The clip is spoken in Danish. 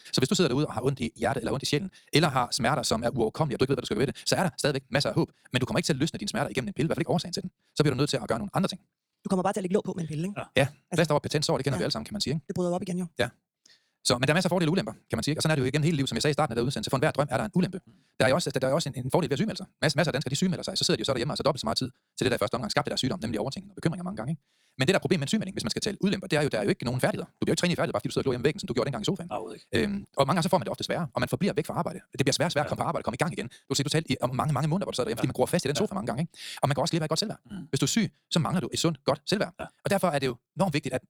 Så hvis du sidder derude og har ondt i hjertet, eller har ondt i sjælen, eller har smerter, som er uoverkommelige, og du ikke ved, hvad du skal gøre ved det, så er der stadigvæk masser af håb. Men du kommer ikke til at løsne dine smerter igennem en pille, i hvert fald ikke årsagen til den. Så bliver du nødt til at gøre nogle andre ting. Du kommer bare til at lægge låg på med en pille, ikke? Ah. Ja. ja. over patent sår, det kender ja. vi alle sammen, kan man sige, ikke? Det bryder op igen, jo. Ja. Så, men der er masser af fordele og ulemper kan man sige. Ikke? Og sådan er det jo gennem hele livet, som jeg sagde i starten af der udsendelse. For enhver drøm er der en ulempe. Der er jo også, der, er også en, en, fordel ved at sig. Mas- masser af danskere, de sygemælder sig. Så sidder de jo så derhjemme og så altså dobbelt så meget tid til det, der i første omgang skabte deres sygdom, nemlig overtænkning og bekymringer mange gange. Ikke? Men det, der er problem med en sygemelding, hvis man skal tale udlemper, det er jo, der er jo ikke nogen færdigheder. Du bliver jo ikke trænet i færdighed, bare fordi du sidder og glår hjemme vækken, som du gjorde dengang i sofaen. Øhm, og mange gange, så får man det ofte sværere, og man forbliver væk fra arbejde. Det bliver sværere og sværere at ja. komme på arbejde og komme i gang igen. Du har talt om mange, mange måneder, hvor du sad derhjemme, ja. fordi man gror fast i den sofa ja. mange gange. Ikke? Og man kan også glip af et godt selvværd. Mm. Hvis du er syg, så mangler du et sundt, godt selvværd. Ja. Og derfor er det jo enormt vigtigt, at,